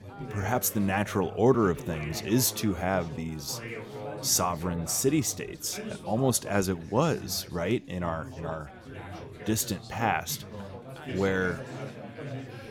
perhaps the natural order of things is to have these sovereign city states, almost as it was, right in our in our distant past, where